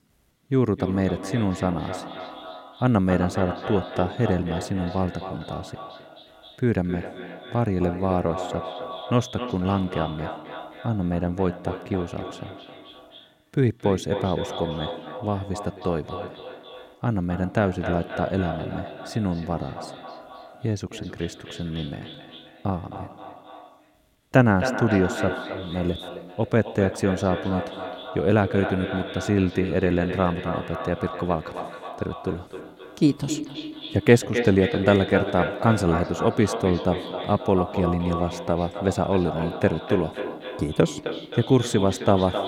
Juuruta meidät sinun sanaasi. Anna meidän saada tuottaa hedelmää sinun valtakuntaasi. Pyydämme varjelle vaaroissa, nosta kun lankeamme, Anna meidän voittaa kiusauksemme. Pyhi pois epäuskomme, vahvista toivomme. Anna meidän täysin laittaa elämämme sinun varaasi. Jeesuksen Kristuksen nimeen. Amen. Tänään studiossa meille opettajaksi on saapunut jo eläköitynyt, mutta silti edelleen raamatun opettaja Pirkko Valkama. Tervetuloa. Kiitos. Ja keskustelijat on tällä kertaa kansanlähetysopistolta Apologialinja vastaava Vesa Ollinainen. Tervetuloa. Kiitos. Ja kurssivastaava